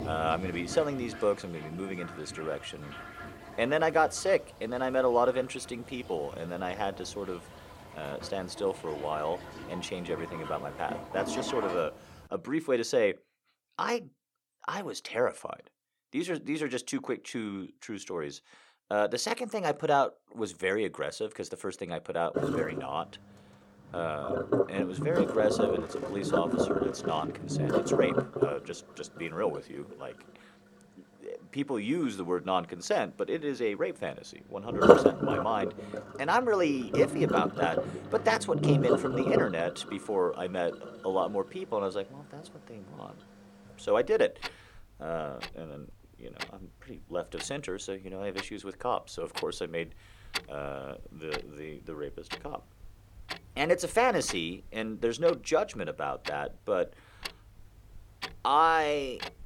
Uh, I'm going to be selling these books. I'm going to be moving into this direction, and then I got sick, and then I met a lot of interesting people, and then I had to sort of uh, stand still for a while and change everything about my path. That's just sort of a a brief way to say I I was terrified. These are these are just two quick two true stories. Uh, the second thing I put out was very aggressive because the first thing I put out was very not, uh, and it was very aggressive. And it's a police officer, and it's non-consent. It's rape. Uh, just just being real with you, like people use the word non-consent, but it is a rape fantasy, one hundred percent in my mind. And I'm really iffy about that. But that's what came in from the internet before I met a lot more people, and I was like, well, that's what they want, so I did it, uh, and then. You know, I'm pretty left of center, so you know I have issues with cops. So, of course, I made uh, the the the rapist a cop. And it's a fantasy, and there's no judgment about that. But I